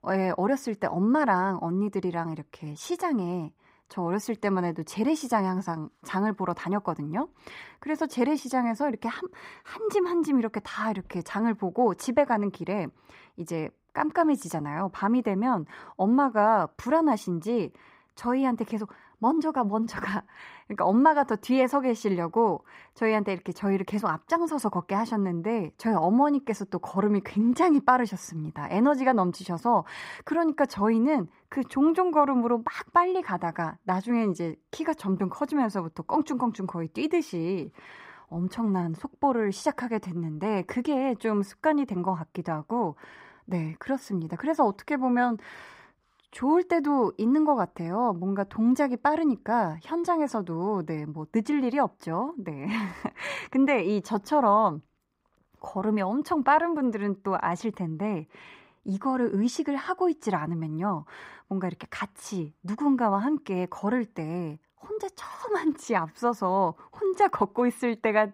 예, 어렸을 때 엄마랑 언니들이랑 이렇게 시장에, 저 어렸을 때만 해도 재래시장에 항상 장을 보러 다녔거든요. 그래서 재래시장에서 이렇게 한, 한짐한짐 한짐 이렇게 다 이렇게 장을 보고 집에 가는 길에 이제 깜깜해지잖아요. 밤이 되면 엄마가 불안하신지, 저희한테 계속, 먼저 가, 먼저 가. 그러니까 엄마가 더 뒤에 서 계시려고 저희한테 이렇게 저희를 계속 앞장서서 걷게 하셨는데, 저희 어머니께서 또 걸음이 굉장히 빠르셨습니다. 에너지가 넘치셔서. 그러니까 저희는 그 종종 걸음으로 막 빨리 가다가, 나중에 이제 키가 점점 커지면서부터 껑충껑충 거의 뛰듯이 엄청난 속보를 시작하게 됐는데, 그게 좀 습관이 된것 같기도 하고, 네, 그렇습니다. 그래서 어떻게 보면, 좋을 때도 있는 것 같아요. 뭔가 동작이 빠르니까 현장에서도, 네, 뭐, 늦을 일이 없죠. 네. 근데 이 저처럼 걸음이 엄청 빠른 분들은 또 아실 텐데, 이거를 의식을 하고 있질 않으면요. 뭔가 이렇게 같이 누군가와 함께 걸을 때, 혼자 처음 한지 앞서서 혼자 걷고 있을 때가